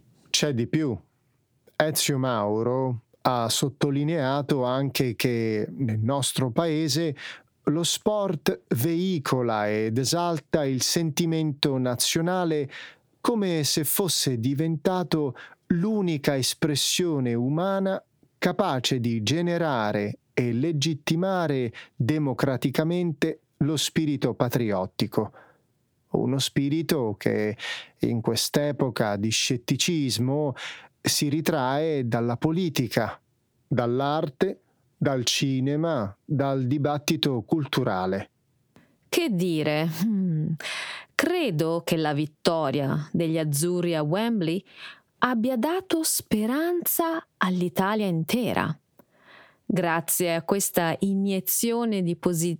C'è di più. Ezio Mauro ha sottolineato anche che nel nostro paese lo sport veicola ed esalta il sentimento nazionale come se fosse diventato l'unica espressione umana capace di generare e legittimare democraticamente lo spirito patriottico. Uno spirito che in quest'epoca di scetticismo si ritrae dalla politica, dall'arte, dal cinema, dal dibattito culturale. Che dire? Credo che la vittoria degli Azzurri a Wembley abbia dato speranza all'Italia intera. Grazie a questa iniezione di